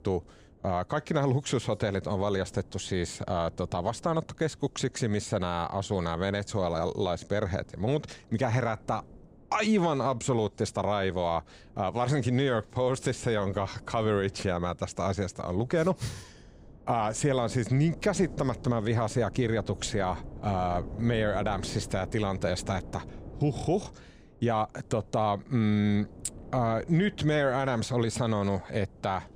ää, kaikki nämä luksushotellit on valjastettu siis ää, tota, vastaanottokeskuksiksi, missä nämä asuu nämä venezuelalaisperheet ja muut, mikä herättää Aivan absoluuttista raivoa, varsinkin New York Postissa, jonka coverage mä tästä asiasta On lukenut. Siellä on siis niin käsittämättömän vihaisia kirjoituksia Mayor Adamsista ja tilanteesta, että huh huh. Ja tota, nyt Mayor Adams oli sanonut, että